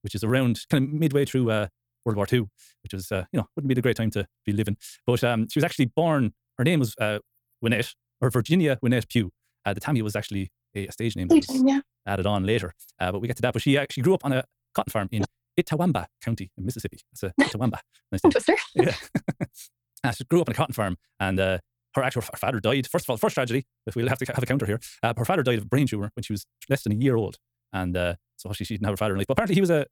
which is around kind of midway through uh, World War II, which was uh, you know wouldn't be the great time to be living. But um, she was actually born. Her name was uh, Wynette or Virginia Wynette Pugh. Uh, the Tammy was actually a, a stage name that was yeah. added on later. Uh, but we get to that. But she uh, she grew up on a cotton farm in Itawamba County, in Mississippi. That's a Itawamba. nice name. <I'm> twister. Yeah. uh, she grew up on a cotton farm, and uh, her actual her father died. First of all, first tragedy. If we have to have a counter here, uh, her father died of a brain tumor when she was less than a year old, and. Uh, so she, she didn't have her father in life, but apparently, he was a